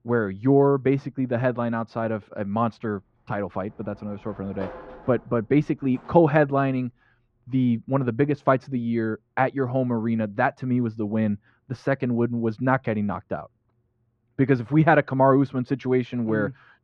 where you're basically the headline outside of a monster title fight, but that's another story for another day. But, but basically, co-headlining the one of the biggest fights of the year at your home arena—that to me was the win. The second one was not getting knocked out, because if we had a Kamar Usman situation where mm.